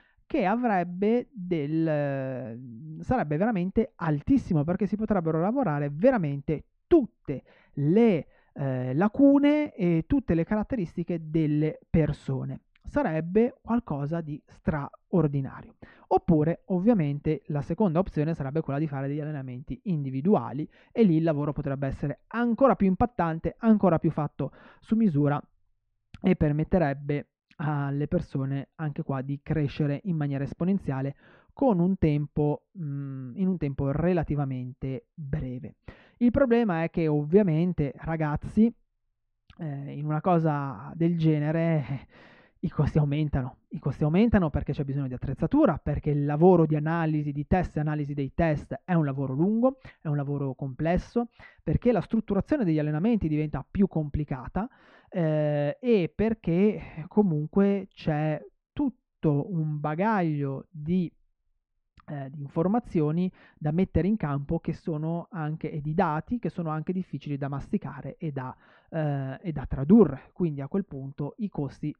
che avrebbe del sarebbe veramente altissimo perché si potrebbero lavorare veramente tutte le. Eh, lacune e tutte le caratteristiche delle persone sarebbe qualcosa di straordinario. Oppure, ovviamente, la seconda opzione sarebbe quella di fare degli allenamenti individuali e lì il lavoro potrebbe essere ancora più impattante, ancora più fatto su misura e permetterebbe alle persone anche qua di crescere in maniera esponenziale con un tempo in un tempo relativamente breve il problema è che ovviamente ragazzi in una cosa del genere i costi aumentano, i costi aumentano perché c'è bisogno di attrezzatura, perché il lavoro di analisi, di test e analisi dei test è un lavoro lungo, è un lavoro complesso, perché la strutturazione degli allenamenti diventa più complicata eh, e perché comunque c'è tutto un bagaglio di... Eh, di informazioni da mettere in campo che sono anche di dati che sono anche difficili da masticare e da, eh, e da tradurre. Quindi a quel punto i costi